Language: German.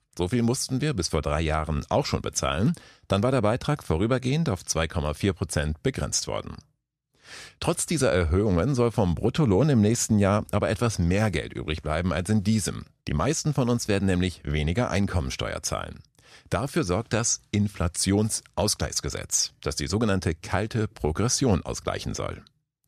So viel mussten wir bis vor drei Jahren auch schon bezahlen. Dann war der Beitrag vorübergehend auf 2,4 Prozent begrenzt worden. Trotz dieser Erhöhungen soll vom Bruttolohn im nächsten Jahr aber etwas mehr Geld übrig bleiben als in diesem. Die meisten von uns werden nämlich weniger Einkommensteuer zahlen. Dafür sorgt das Inflationsausgleichsgesetz, das die sogenannte kalte Progression ausgleichen soll.